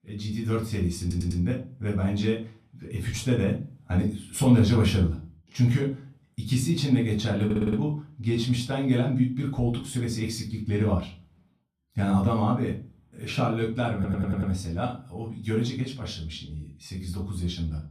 GT4 serisinde ve bence F3'te de hani son derece başarılı. Çünkü ikisi için de geçerli bu. Geçmişten gelen büyük bir koltuk süresi eksiklikleri var. Yani adam abi, Sherlockler mesela o görece geç başlamış yine 8-9 yaşında